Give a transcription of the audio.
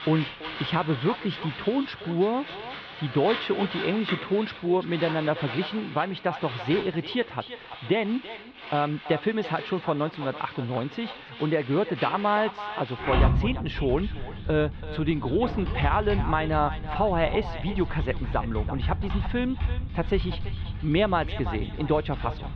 Und ich habe wirklich die Tonspur, die deutsche und die englische Tonspur miteinander verglichen, weil mich das doch sehr irritiert hat. Denn. Der Film ist halt schon von 1998 und er gehörte damals, also vor Jahrzehnten schon, äh, zu den großen Perlen meiner VHS-Videokassettensammlung. Und ich habe diesen Film tatsächlich mehrmals gesehen, in deutscher Fassung.